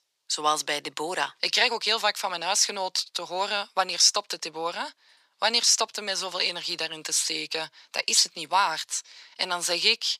Zoals bij Deborah. Ik krijg ook heel vaak van mijn huisgenoot te horen, wanneer stopt het Deborah? Wanneer stopt het met zoveel energie daarin te steken? Dat is het niet waard. En dan zeg ik,